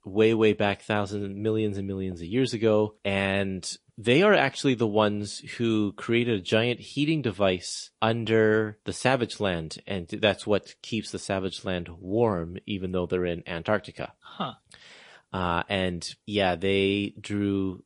way, way back, thousands, millions, and millions of years ago, and. They are actually the ones who created a giant heating device under the Savage Land, and that's what keeps the Savage Land warm, even though they're in Antarctica. Huh. Uh, and yeah, they drew,